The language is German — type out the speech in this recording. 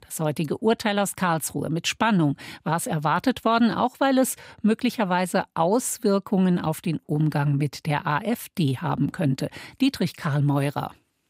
Das heutige Urteil aus Karlsruhe. Mit Spannung war es erwartet worden, auch weil es möglicherweise Auswirkungen auf den Umgang mit der AfD haben könnte. Dietrich Karl Meurer.